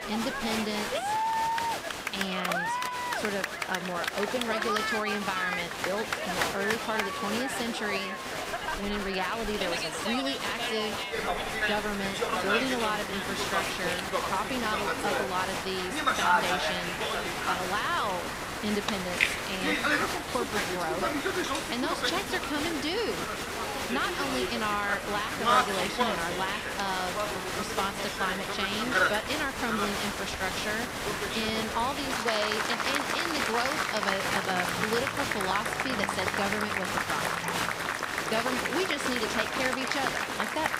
independence and sort of a more open regulatory environment built in the early part of the 20th century, when in reality, there was a really active government building a lot of infrastructure. Propping up a lot of these foundations that allow independence and corporate growth. And those checks are coming due, not only in our lack of regulation and our lack of response to climate change, but in our crumbling infrastructure, in all these ways, and, and in the growth of a, of a political philosophy that said government was the problem. Government, we just need to take care of each other. Like that